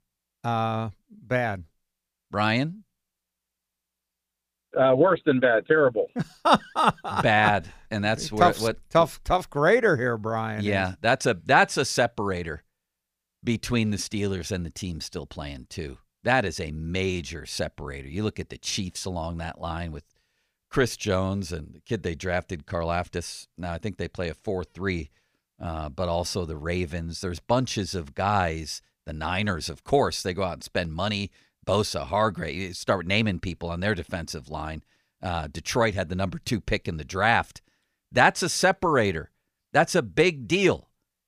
Uh bad. Brian, uh, worse than bad. Terrible. bad. And that's where tough, it, what tough, tough grader here, Brian. Yeah, is. that's a that's a separator between the Steelers and the team still playing too. That is a major separator. You look at the Chiefs along that line with Chris Jones and the kid they drafted, Carl Aftis. Now I think they play a four-three, but also the Ravens. There's bunches of guys. The Niners, of course, they go out and spend money. Bosa, Hargrave. You start naming people on their defensive line. Uh, Detroit had the number two pick in the draft. That's a separator. That's a big deal.